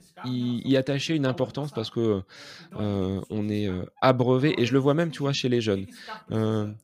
y, y attacher une importance parce que euh, on est euh, abreuvé et je le vois même tu vois chez les jeunes